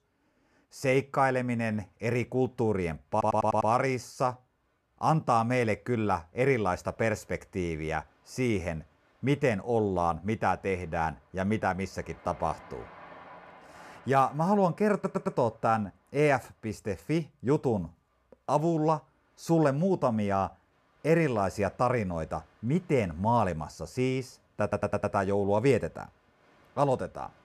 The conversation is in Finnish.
seikkaileminen eri kulttuurien parissa antaa meille kyllä erilaista perspektiiviä siihen, miten ollaan, mitä tehdään ja mitä missäkin tapahtuu. Ja mä haluan kertoa tämän, EF.FI jutun avulla sulle muutamia erilaisia tarinoita, miten maailmassa siis tätä joulua vietetään. Aloitetaan.